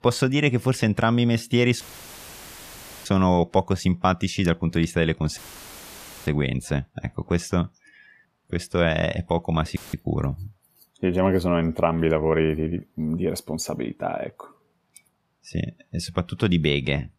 posso dire che forse entrambi i mestieri sono poco simpatici dal punto di vista delle conseguenze, ecco, questo, questo è, è poco ma sicuro. Diciamo che sono entrambi lavori di, di, di responsabilità, ecco. Sì, e soprattutto di beghe.